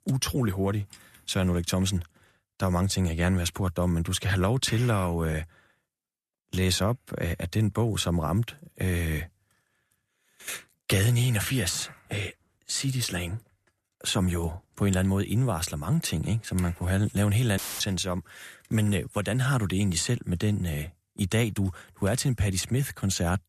utrolig hurtigt, Søren Ulrik Thomsen. Der er mange ting, jeg gerne vil have spurgt om, men du skal have lov til at uh, læse op uh, af den bog, som ramte uh, Gade 81. af uh, Cityslagen som jo på en eller anden måde indvarsler mange ting, ikke? som man kunne have, lave en helt anden udsendelse om. Men øh, hvordan har du det egentlig selv med den øh, i dag? Du, du er til en Patti Smith-koncert,